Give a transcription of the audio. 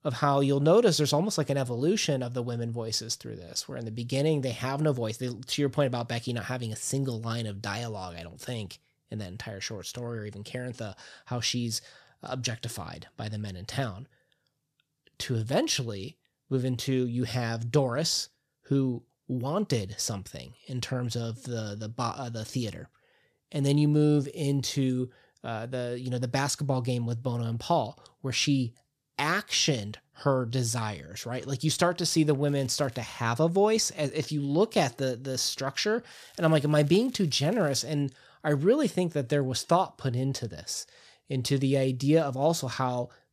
of how you'll notice there's almost like an evolution of the women voices through this. Where in the beginning they have no voice. They, to your point about Becky not having a single line of dialogue, I don't think in that entire short story, or even Carantha, how she's objectified by the men in town, to eventually move into you have Doris who wanted something in terms of the the, uh, the theater, and then you move into uh, the you know, the basketball game with Bono and Paul, where she actioned her desires, right. Like you start to see the women start to have a voice. if you look at the, the structure, and I'm like, am I being too generous? And I really think that there was thought put into this, into the idea of also how